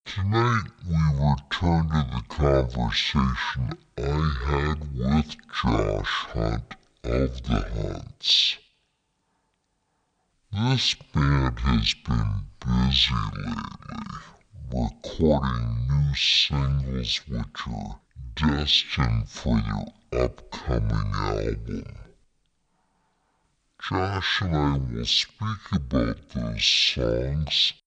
Tonight, we return to the conversation I had with Josh Hunt of The Hunts. This band has been busy lately, recording new singles which are destined for their upcoming album. Josh and I will speak about those songs,